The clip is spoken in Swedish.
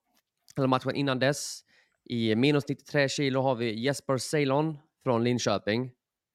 eller matchen innan dess, i minus 93 kilo har vi Jesper Ceylon från Linköping.